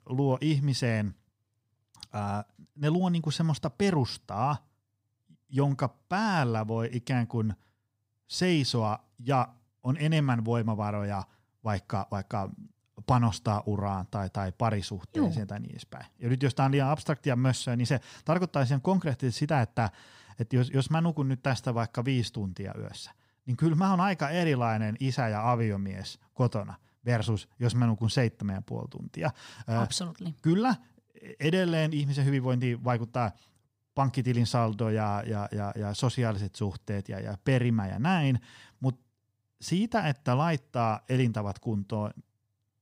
luo ihmiseen, äh, ne luo niinku semmoista perustaa, jonka päällä voi ikään kuin seisoa ja on enemmän voimavaroja vaikka vaikka panostaa uraan tai parisuhteeseen tai niin edespäin. Ja nyt jos tämä on liian abstraktia myös, niin se tarkoittaa ihan konkreettisesti sitä, että, että jos, jos mä nukun nyt tästä vaikka viisi tuntia yössä, niin kyllä mä oon aika erilainen isä ja aviomies kotona versus jos minä kuin seitsemän ja puoli tuntia. Ä, kyllä, edelleen ihmisen hyvinvointi vaikuttaa pankkitilin ja, ja, ja, ja sosiaaliset suhteet ja, ja perimä ja näin, mutta siitä, että laittaa elintavat kuntoon,